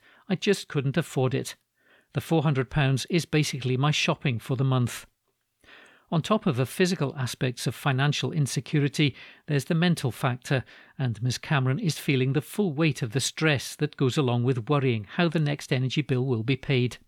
I just couldn't afford it. The £400 is basically my shopping for the month. On top of the physical aspects of financial insecurity, there's the mental factor, and Ms. Cameron is feeling the full weight of the stress that goes along with worrying how the next energy bill will be paid.